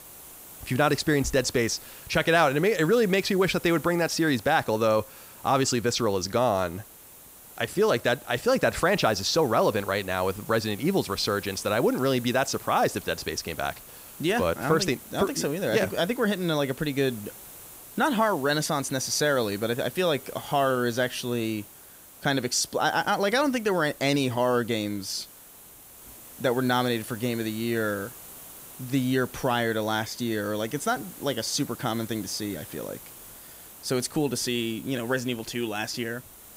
if you've not experienced Dead Space, check it out. And it, may, it really makes me wish that they would bring that series back, although obviously Visceral is gone. I feel like that. I feel like that franchise is so relevant right now with Resident Evil's resurgence that I wouldn't really be that surprised if Dead Space came back. Yeah, but I first don't think, thing. For, I don't think so either. Yeah. I, think, I think we're hitting like a pretty good, not horror renaissance necessarily, but I, th- I feel like horror is actually kind of expl- I, I, like I don't think there were any horror games that were nominated for Game of the Year the year prior to last year. Like it's not like a super common thing to see. I feel like so it's cool to see you know Resident Evil two last year.